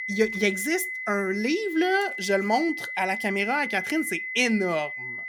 Il existe un livre. Là, je le montre à la caméra à Catherine. C'est énorme.